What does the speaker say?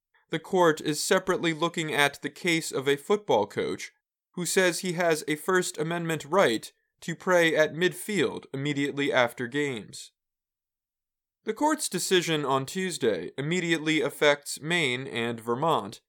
The Court is separately looking at the case of a football coach who says he has a First Amendment right to pray at midfield immediately after games. The Court's decision on Tuesday immediately affects Maine and Vermont,